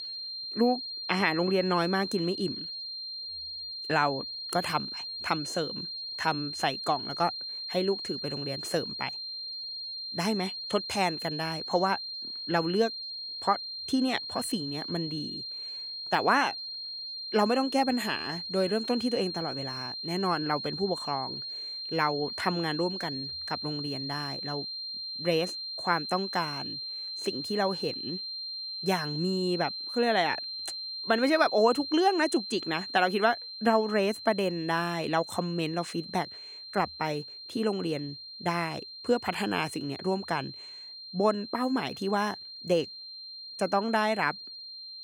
อลูกอาหารโรงเรียนน้อยมากกินไม่อิ่มเราก็ทำไปทำเสริมทำใส่กล่องแล้วก็ให้ลูกถือไปโรงเรียนเสริมไปได้ไหมทดแทนกันได้เพราะว่าเราเลือกเพราะที่เนี้ยเพราะสิ่งเนี้ยมันดีแต่ว่าเราไม่ต้องแก้ปัญหาโดยเริ่มต้นที่ตัวเองตลอดเวลาแน่นอนเราเป็นผู้ปกครองเราทํางานร่วมกันกับโรงเรียนได้เราเรสความต้องการสิ่งที่เราเห็นอย่างมีแบบเขาเรียกอะไรอะมันไม่ใช่แบบโอ้ทุกเรื่องนะจุกจิกนะแต่เราคิดว่าเราเรสประเด็นได้เราคอมเมนต์เราฟีดแบ็กกลับไปที่โรงเรียนได้เพื่อพัฒนาสิ่งเนี้ยร่วมกันบนเป้าหมายที่ว่าเด็กจะต้องได้รับ